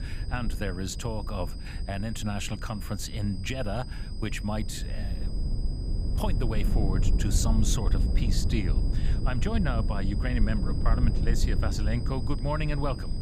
And there is talk of an international conference in Jeddah, which might. Uh, Point the way forward to some sort of peace deal. I'm joined now by Ukrainian Member of Parliament, Lesia Vasilenko. Good morning and welcome.